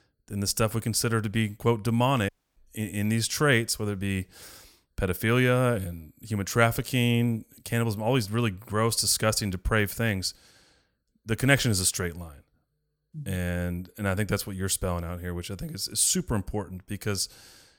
And the stuff we consider to be, quote, demonic in, in these traits, whether it be pedophilia and human trafficking, cannibalism, all these really gross, disgusting, depraved things, the connection is a straight line. And and I think that's what you're spelling out here, which I think is, is super important because